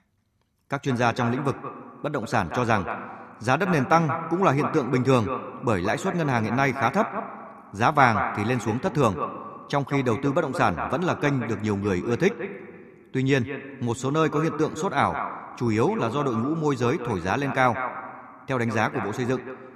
Các chuyên gia trong lĩnh vực bất động sản cho rằng, giá đất nền tăng cũng là hiện tượng bình thường. Bởi lãi suất ngân hàng hiện nay khá thấp, giá vàng thì lên xuống thất thường, trong khi đầu tư bất động sản vẫn là kênh được nhiều người ưa thích. Tuy nhiên, một số nơi có hiện tượng sốt ảo, chủ yếu là do đội ngũ môi giới thổi giá lên cao. Theo đánh giá của Bộ Xây dựng,